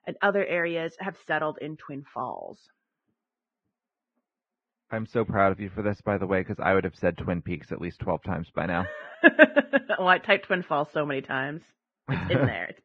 and other areas have settled in Twin Falls. I'm so proud of you for this, by the way, because I would have said Twin Peaks at least twelve times by now. well, I typed Twin Falls so many times; it's in there; it's